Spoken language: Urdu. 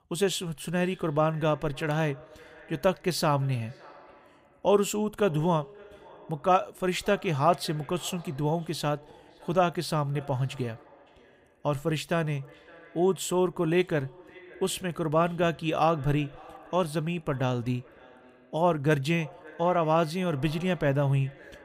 اسے سنہری قربان گاہ پر چڑھائے جو تخ کے سامنے ہے اور اس اود کا دھواں فرشتہ کے ہاتھ سے مقدسوں کی دعاؤں کے ساتھ خدا کے سامنے پہنچ گیا اور فرشتہ نے اود سور کو لے کر اس میں قربان گاہ کی آگ بھری اور زمین پر ڈال دی اور گرجیں اور آوازیں اور بجلیاں پیدا ہوئیں